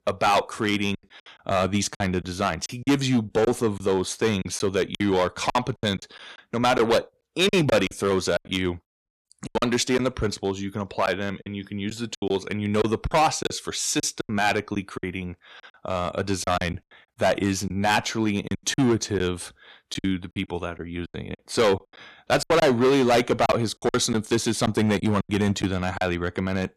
about creating uh, these kind of designs he gives you both of those things so that you are competent no matter what anybody throws at you you understand the principles, you can apply them and you can use the tools and you know the process for systematically creating uh, a design that is naturally intuitive to the people that are using it. So that's what I really like about his course. And if this is something that you want to get into, then I highly recommend it. Uh,